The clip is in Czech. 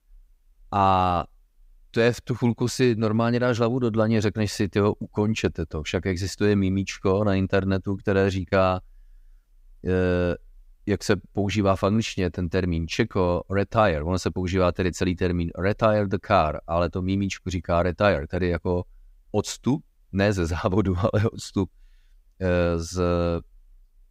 a to je v tu chvilku si normálně dáš hlavu do dlaně, řekneš si, ty ukončete to. Však existuje mimičko na internetu, které říká, je, jak se používá v ten termín Čeko retire, ono se používá tedy celý termín retire the car, ale to mímíčku říká retire, tedy jako odstup, ne ze závodu, ale odstup z